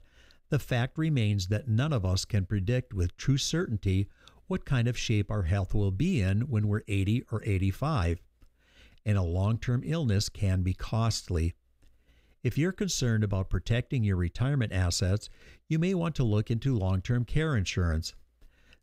the fact remains that none of us can predict with true certainty what kind of shape our health will be in when we're 80 or 85 and a long-term illness can be costly if you're concerned about protecting your retirement assets you may want to look into long-term care insurance